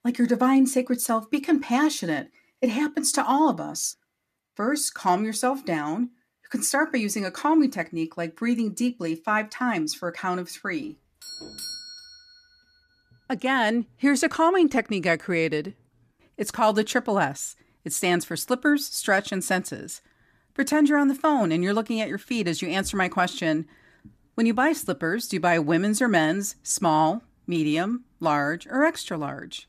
like your divine sacred self, be compassionate. It happens to all of us. First, calm yourself down can start by using a calming technique like breathing deeply five times for a count of three. Again, here's a calming technique I created. It's called the Triple S. It stands for slippers, stretch, and senses. Pretend you're on the phone and you're looking at your feet as you answer my question, When you buy slippers, do you buy women's or men's, small, medium, large, or extra large?